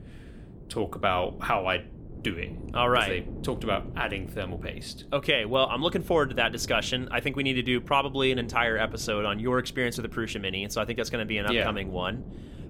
talk about how i do it all right they talked about adding thermal paste okay well i'm looking forward to that discussion i think we need to do probably an entire episode on your experience with the prusa mini and so i think that's going to be an upcoming yeah. one